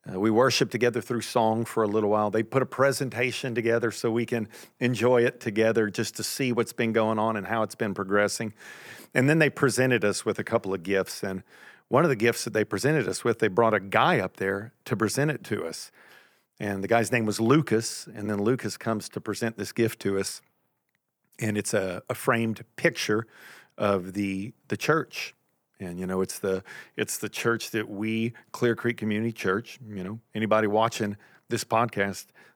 we worship together through song for a little while. They put a presentation together so we can enjoy it together just to see what's been going on and how it's been progressing. And then they presented us with a couple of gifts. And one of the gifts that they presented us with, they brought a guy up there to present it to us. And the guy's name was Lucas. And then Lucas comes to present this gift to us. And it's a, a framed picture of the, the church. And you know, it's the it's the church that we, Clear Creek Community Church, you know, anybody watching this podcast